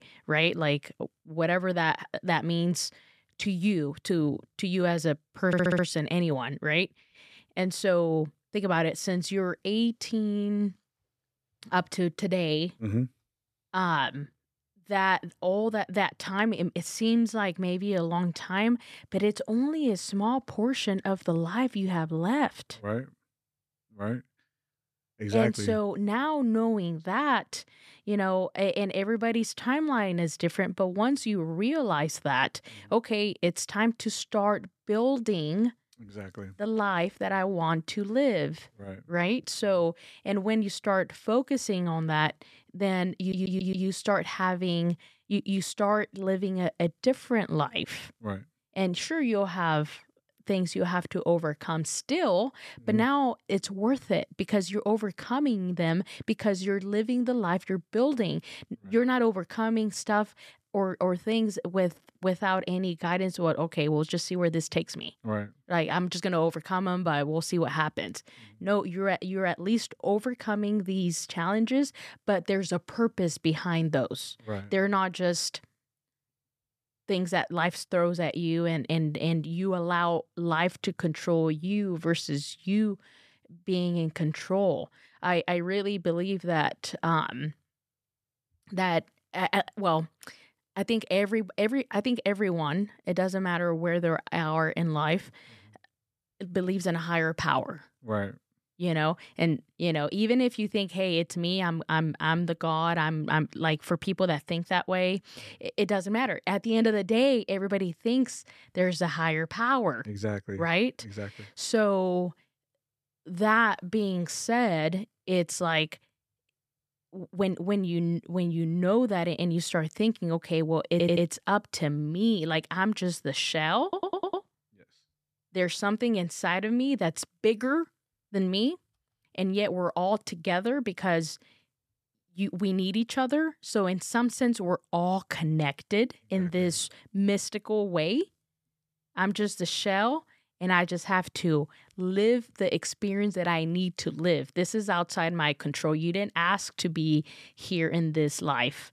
Right. Like whatever that that means to you, to to you as a person, anyone, right? And so think about it. Since you're eighteen up to today, mm-hmm. um, that all that that time it, it seems like maybe a long time, but it's only a small portion of the life you have left. Right. Right. Exactly. and so now knowing that you know and everybody's timeline is different but once you realize that okay it's time to start building exactly the life that I want to live right right so and when you start focusing on that then you start having you, you start living a, a different life right and sure you'll have, Things you have to overcome, still, but mm. now it's worth it because you're overcoming them because you're living the life you're building. Right. You're not overcoming stuff or or things with without any guidance. What? Okay, we'll just see where this takes me. Right. Like I'm just gonna overcome them, but we'll see what happens. Mm. No, you're at, you're at least overcoming these challenges, but there's a purpose behind those. Right. They're not just things that life throws at you and, and and you allow life to control you versus you being in control i, I really believe that um that uh, well i think every every i think everyone it doesn't matter where they are in life mm-hmm. believes in a higher power right you know and you know even if you think hey it's me i'm i'm i'm the god i'm i'm like for people that think that way it, it doesn't matter at the end of the day everybody thinks there's a higher power exactly right exactly so that being said it's like when when you when you know that and you start thinking okay well it's up to me like i'm just the shell yes there's something inside of me that's bigger than me and yet, we're all together because you, we need each other. So, in some sense, we're all connected exactly. in this mystical way. I'm just a shell and I just have to live the experience that I need to live. This is outside my control. You didn't ask to be here in this life.